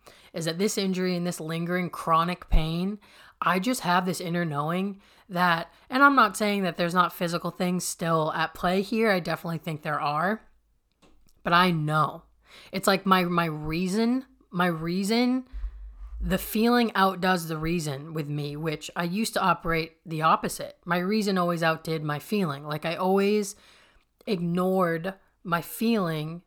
is that this injury and this lingering chronic pain, I just have this inner knowing that and I'm not saying that there's not physical things still at play here. I definitely think there are. But I know. It's like my my reason, my reason, the feeling outdoes the reason with me, which I used to operate the opposite. My reason always outdid my feeling. Like I always ignored my feeling